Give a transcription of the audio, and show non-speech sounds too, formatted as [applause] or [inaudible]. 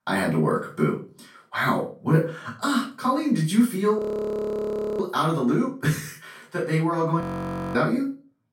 I had to work boo Wow what a, ah Colleen, did you feel feel out of the loop [laughs] that they were all going without you?